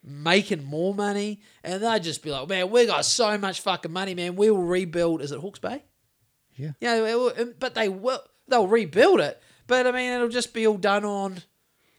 making more money. And they'd just be like, man, we got so much fucking money, man. We will rebuild. Is it Hawke's Bay? Yeah. Yeah, it will, but they will. They'll rebuild it. But I mean, it'll just be all done on.